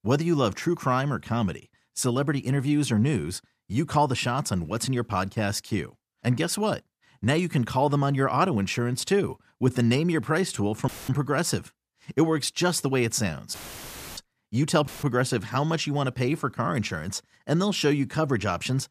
whether you love true crime or comedy celebrity interviews or news you call the shots on what's in your podcast queue and guess what now you can call them on your auto insurance too with the name your price tool from progressive it works just the way it sounds you tell Progressive how much you want to pay for car insurance, and they'll show you coverage options